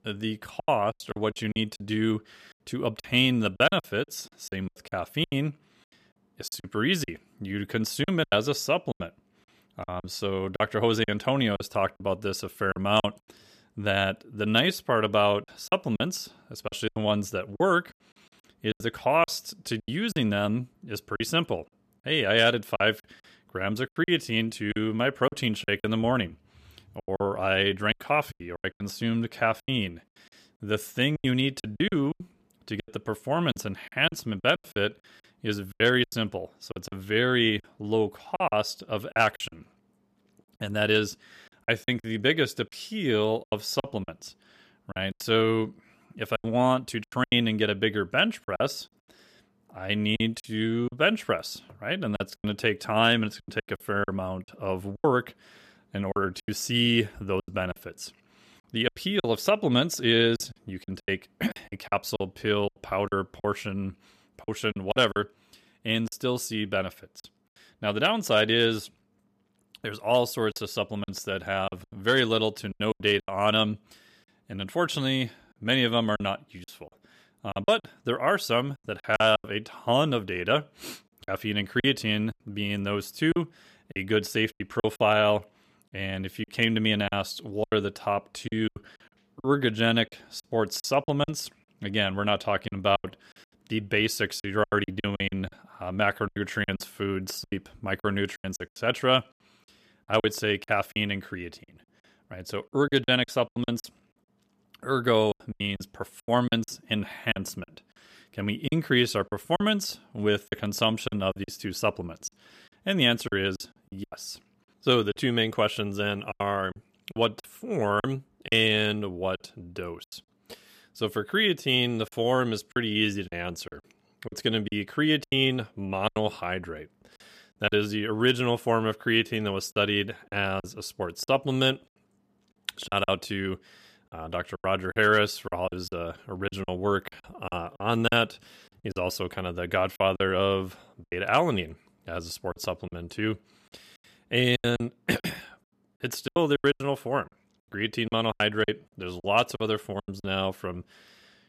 the cost or what you need to do to obtain the benefits same with caffeine is super easy you consume it as a supplement um, so dr jose antonio has talked about this a fair amount that the nice part about supplements especially the ones that work is the cost to using them is pretty simple. Hey, I added five grams of creatine to my protein shake in the morning, or I drank coffee, or I consumed caffeine. The thing you need to do to get the performance enhancement benefit is very simple. So it's a very low cost of action. And that is, I think, the biggest appeal of supplements, right? So, if I want to train and get a bigger bench press, I need to bench press, right? And that's going to take time and it's going to take a fair amount of work in order to see those benefits. The appeal of supplements is you can take a capsule, pill, powder, portion, potion, whatever, and still see benefits. Now, the downside is there's all sorts of supplements that have very little to no data on them. And unfortunately, many of them are not useful uh, but there are some that have a ton of data caffeine and creatine being those two a good safety profile and if you came to me and asked what are the top two ergogenic sports supplements again we're not talking about the basics that you're already doing uh, macronutrients food sleep micronutrients etc i would say caffeine and creatine right so ergogenic supplements Ergo means performance enhancement. Can we increase our performance with the consumption of these two supplements? And the answer is yes. So the two main questions then are what form and what dose. So for creatine, the form is pretty easy to answer. What's going to be creatine monohydrate? That is the original form of creatine that was studied as a sports supplement. Shout out to uh, dr roger harris for all his uh, original work uh, on that he's also kind of the godfather of beta-alanine as a sports supplement too and it's still the original form creatine monohydrate there's lots of other forms now from